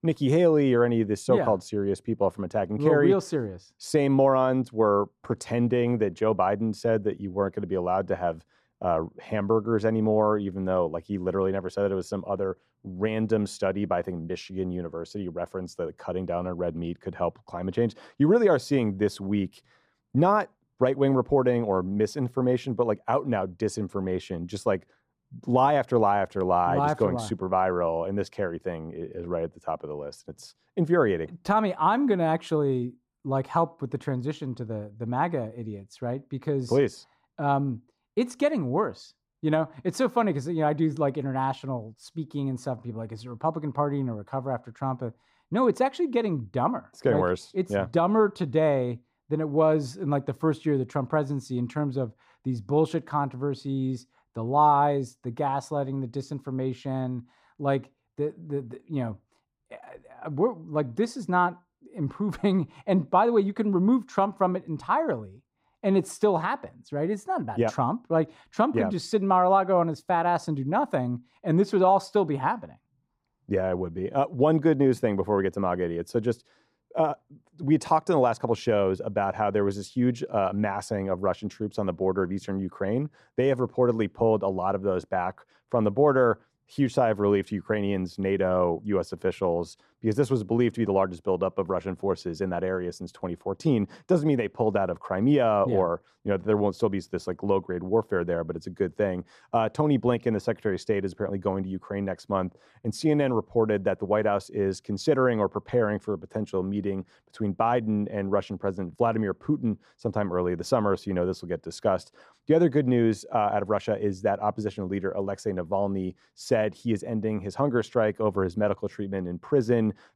Nikki Haley or any of the so-called yeah. serious people from attacking real, Kerry. Real serious. Same morons were pretending that Joe Biden said that you weren't going to be allowed to have uh, hamburgers anymore, even though like he literally never said it. It was some other random study by I think Michigan University referenced that cutting down on red meat could help climate change. You really are seeing this week not right-wing reporting or misinformation but like out and out disinformation just like lie after lie after lie, lie just after going lie. super viral and this kerry thing is right at the top of the list and it's infuriating tommy i'm gonna actually like help with the transition to the the maga idiots right because Please. Um, it's getting worse you know it's so funny because you know i do like international speaking and stuff and people are like is the republican party gonna recover after trump but no it's actually getting dumber it's getting like, worse it's yeah. dumber today than it was in like the first year of the Trump presidency in terms of these bullshit controversies, the lies, the gaslighting, the disinformation, like the the, the you know, we're, like this is not improving. And by the way, you can remove Trump from it entirely, and it still happens, right? It's not about yeah. Trump. Like Trump could yeah. just sit in Mar-a-Lago on his fat ass and do nothing, and this would all still be happening. Yeah, it would be. Uh, one good news thing before we get to MAGA idiots. So just. Uh, we talked in the last couple shows about how there was this huge uh, massing of Russian troops on the border of eastern Ukraine. They have reportedly pulled a lot of those back from the border. Huge sigh of relief to Ukrainians, NATO, U.S. officials, because this was believed to be the largest buildup of Russian forces in that area since 2014. Doesn't mean they pulled out of Crimea yeah. or, you know, there won't still be this like low grade warfare there, but it's a good thing. Uh, Tony Blinken, the secretary of state, is apparently going to Ukraine next month. And CNN reported that the White House is considering or preparing for a potential meeting between Biden and Russian President Vladimir Putin sometime early the summer. So, you know, this will get discussed. The other good news uh, out of Russia is that opposition leader Alexei Navalny said, that he is ending his hunger strike over his medical treatment in prison